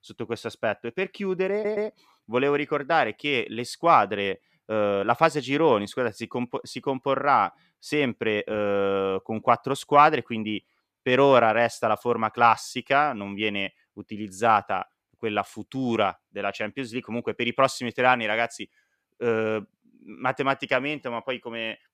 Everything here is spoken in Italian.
sotto questo aspetto. E per chiudere volevo ricordare che le squadre, eh, la fase Gironi scusate, si, compor- si comporrà Sempre eh, con quattro squadre, quindi per ora resta la forma classica, non viene utilizzata quella futura della Champions League. Comunque, per i prossimi tre anni, ragazzi, eh, matematicamente, ma poi come